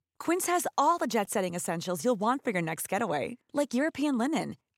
Quince has all the jet-setting essentials you'll want for your next getaway, like European linen,